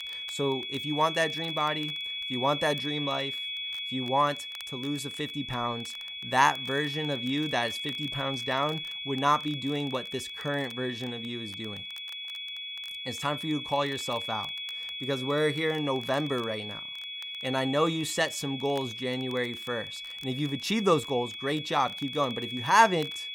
so if you want that dream body if you want that dream life if you want to lose the 50 pounds that version of you that's 50 pounds down would not be doing what this current version of you is doing it's time for you to call yourself out because we're here in November right now and I know you set some goals January 1st. And if you've achieved those goals, great job, keep going. But if you haven't,